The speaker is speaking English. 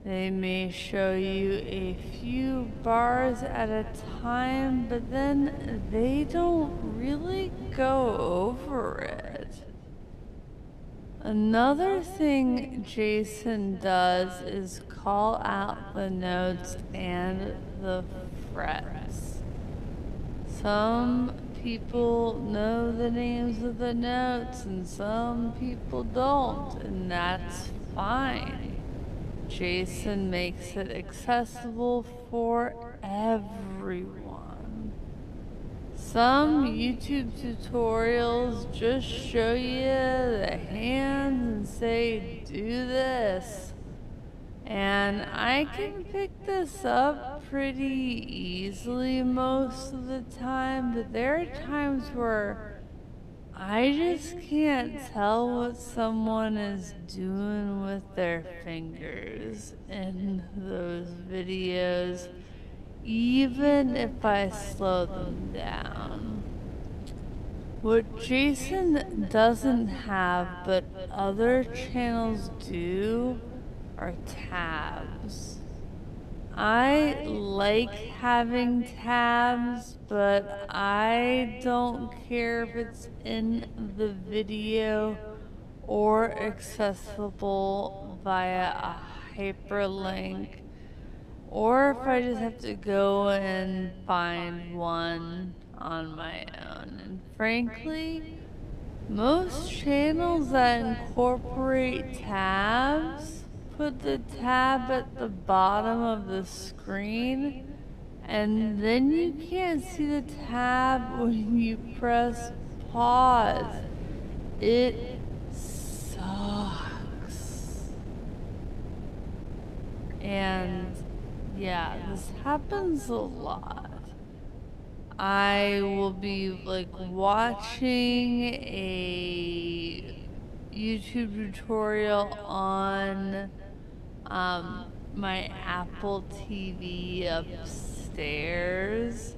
They may show you a few bars at a time, but then they don't really go over it. Another thing Jason does is call out the notes and the frets. Some people know the names of the notes and some people don't, and that's fine. Jason makes it accessible for everyone. Some YouTube tutorials just show you the hands and say, do this. And I can pick this up pretty easily most of the time, but there are times where I just can't tell what someone is doing with their fingers in those videos, even if I slow them down. What Jason doesn't have, but other channels do, are tabs. I like having tabs, but I don't care if it's in the video or accessible via a hyperlink or if I just have to go and find one on my own. And frankly, most channels that incorporate tabs put the tab at the bottom of the screen and then you can't see the tab when you press pause. It sucks. And yeah, this happens a lot. I will be like watching a YouTube tutorial on. Um, my Apple TV upstairs,